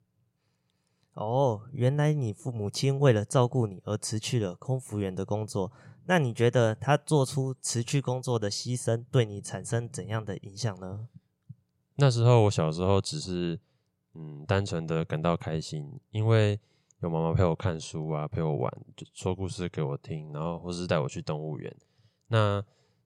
。哦，原来你父母亲为了照顾你而辞去了空服员的工作。那你觉得他做出辞去工作的牺牲对你产生怎样的影响呢？那时候我小时候只是嗯，单纯的感到开心，因为有妈妈陪我看书啊，陪我玩，就说故事给我听，然后或是带我去动物园。那